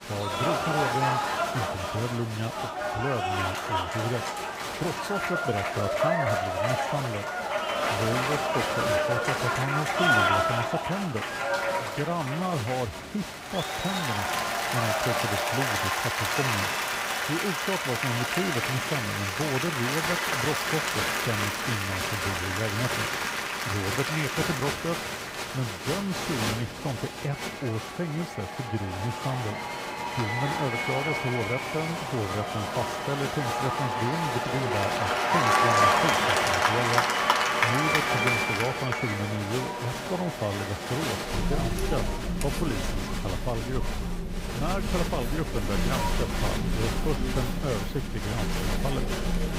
har brutna reben, en punkterad lunga och blödningar i huvudet. Brottsoffret berättar att han har blivit misshandlad. Våldet ska också ha orsakat att han har förlorat en massa tänder Grannar har hittat tänderna när de torkade upp blod i trappuppgången. Det är oklart vad som är motivet till misshandeln men både Robert och brottsoffret känner kvinnan som bor i lägenheten. Robert nekar till brottet men döms 2019 till ett års fängelse för grov misshandel. Domen överklagas till hovrätten. Hovrätten fastställer tingsrättens dom vilket innebär att fängelsedomen fortsätter att gälla. Mordet på Blomstergatan 2009 är ett av de fall i Västerås som granskas av polisens kalla fallgrupp. När kalla fallgruppen börjar granska ett fall görs först en översiktlig granskning av fallet.